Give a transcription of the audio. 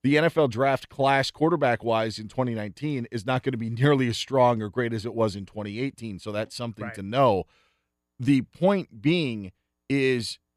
the nfl draft class quarterback wise in 2019 is not going to be nearly as strong or great as it was in 2018 so that's something right. to know the point being is